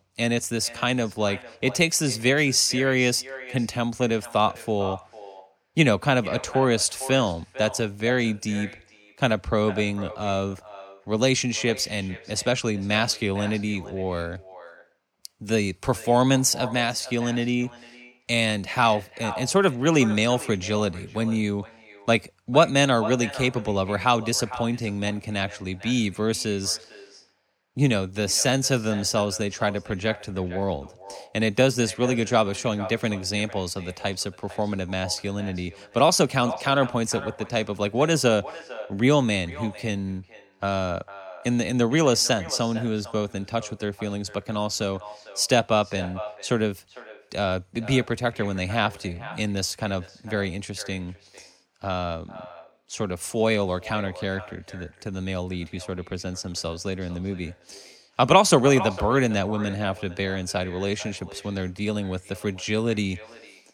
And it's this kind of like, it takes this very serious, contemplative, thoughtful, you know, kind of a tourist film that's a very deep kind of probing of relationships and especially masculinity or the performance of masculinity and how and sort of really male fragility when you like what men are really capable of or how disappointing men can actually be versus you know the sense of themselves they try to project to the world and it does this really good job of showing different examples of the types of performative masculinity but also counterpoints it with the type of like what is a real man who can uh in the in the realest sense someone who is both in touch with their feelings but can also step up and sort of uh, be a protector when they have to in this kind of very interesting um, sort of foil or counter character to the to the male lead who sort of presents themselves later in the movie, uh, but also really the burden that women have to bear inside relationships when they're dealing with the fragility